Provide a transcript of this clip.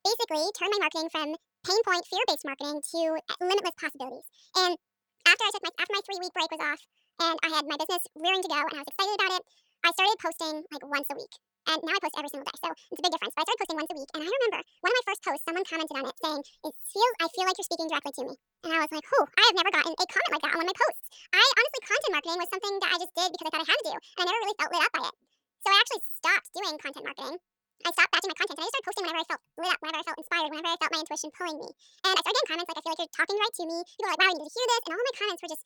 basically turned my marketing from pain point, fear-based marketing to limitless possibilities. And after I took my after my 3 week break was off and I had my business rearing to go and I was excited about it, I started posting like once a week. And now I post every single day, so it's a big difference. But I started posting once a week, and I remember one of my first posts. Someone commented on it, saying, "It feels I feel like you're speaking directly to me." And I was like, "Oh, I have never gotten a comment like that on one of my posts." I honestly, content marketing was something that I just did because I thought I had to do, and I never really felt lit up by it. So I actually stopped doing content marketing. I stopped batching my content, and I just started posting whenever I felt. Lit up whenever I felt inspired, whenever I felt my intuition pulling me, and I started getting comments like, "I feel like you're talking right to me." People were like, "Wow, I needed to hear this," and all of my comments were just